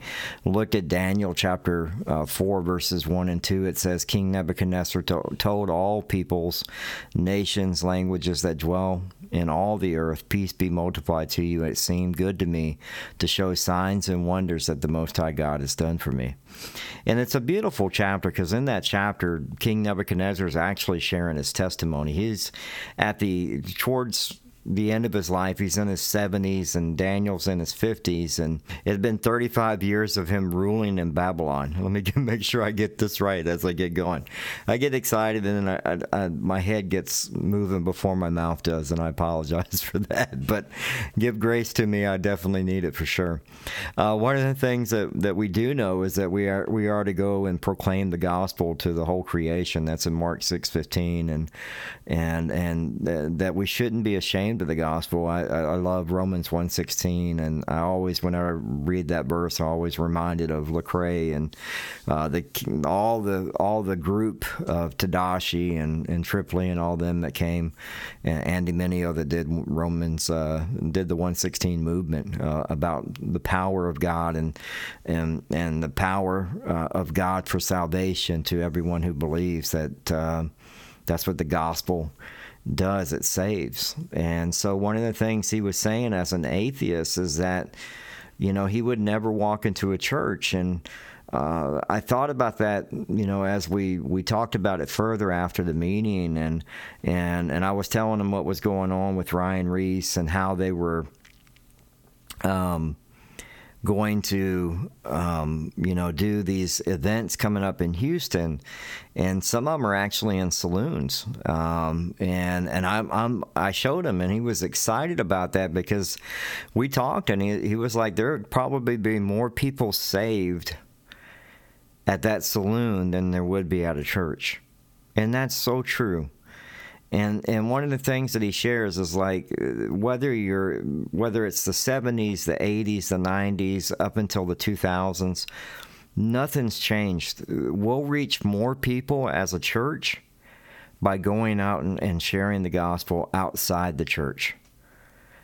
looked at daniel chapter uh, 4 verses 1 and 2 it says king nebuchadnezzar to- told all peoples nations languages that dwell in all the earth peace be multiplied to you it seemed good to me to show signs and wonders that the most high god has done for me and it's a beautiful chapter because in that chapter, King Nebuchadnezzar is actually sharing his testimony. He's at the towards the end of his life, he's in his 70s and Daniel's in his 50s, and it's been 35 years of him ruling in Babylon. Let me make sure I get this right as I get going. I get excited and then I, I, I, my head gets moving before my mouth does, and I apologize for that. But give grace to me, I definitely need it for sure. Uh, one of the things that, that we do know is that we are we are to go and proclaim the gospel to the whole creation that's in mark 6:15 and and and that we shouldn't be ashamed of the gospel i i love romans 1:16 and i always whenever i read that verse i'm always reminded of lacrae and uh, the all the all the group of tadashi and and Tripoli and all them that came Andy Minio that did Romans uh, did the one sixteen movement uh, about the power of God and and and the power uh, of God for salvation to everyone who believes that uh, that's what the gospel does it saves and so one of the things he was saying as an atheist is that you know he would never walk into a church and uh, I thought about that you know as we we talked about it further after the meeting and. And, and I was telling him what was going on with Ryan Reese and how they were um, going to, um, you know, do these events coming up in Houston. And some of them are actually in saloons. Um, and and I'm, I'm, I showed him and he was excited about that because we talked and he, he was like, there would probably be more people saved at that saloon than there would be at a church. And that's so true and and one of the things that he shares is like whether you're whether it's the 70s, the 80s, the 90s up until the 2000s nothing's changed we'll reach more people as a church by going out and, and sharing the gospel outside the church